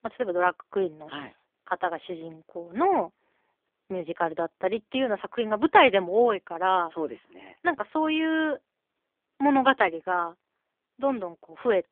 例えばドラッグクイーンの方が主人公のミュージカルだったりっていうような作品が舞台でも多いからそうですねなんかそういう物語がどんどんこう増え